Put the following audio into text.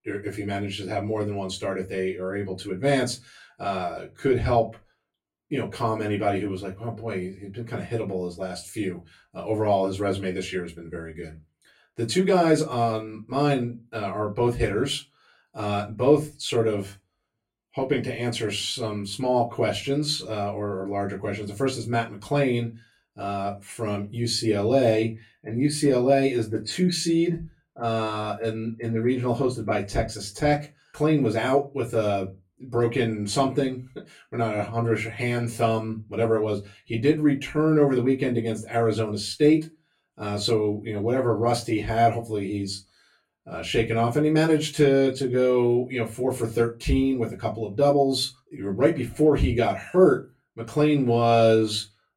if he manages to have more than one start if they are able to advance uh, could help you know, calm anybody who was like, "Well, oh boy, he's been kind of hittable his last few." Uh, overall, his resume this year has been very good. The two guys on mine uh, are both hitters, uh, both sort of hoping to answer some small questions uh, or, or larger questions. The first is Matt McLean uh, from UCLA, and UCLA is the two seed uh, in in the regional hosted by Texas Tech. McLean was out with a broken something. We're not a hundred hand, thumb, whatever it was. He did return over the weekend against Arizona State. Uh so, you know, whatever rust he had, hopefully he's uh shaken off. And he managed to to go, you know, four for thirteen with a couple of doubles. Right before he got hurt, McLean was